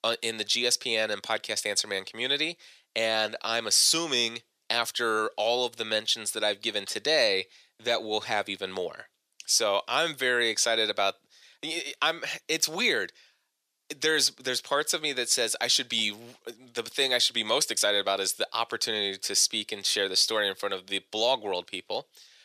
in the GSPN and Podcast Answer Man community and I'm assuming after all of the mentions that I've given today that we'll have even more. So I'm very excited about I'm it's weird. There's there's parts of me that says I should be the thing I should be most excited about is the opportunity to speak and share the story in front of the blog world people.